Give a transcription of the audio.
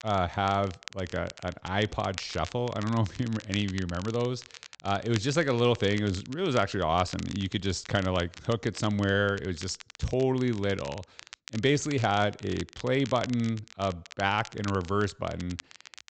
uh, have like a, an iPod Shuffle. I don't know if you, any of you remember those. Uh, it was just like a little thing. It was really was actually awesome. You could just kind of like hook it somewhere. It was just totally little and basically had a play button, a back and a reverse button